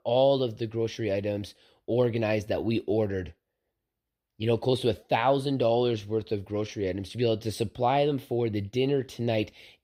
all of the grocery items organized that we ordered. You know, close to a $1,000 worth of grocery items to be able to supply them for the dinner tonight